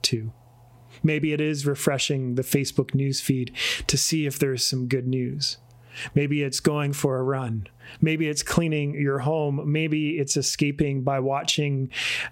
too. Maybe it is refreshing the Facebook news feed to see if there's some good news. Maybe it's going for a run. Maybe it's cleaning your home. Maybe it's escaping by watching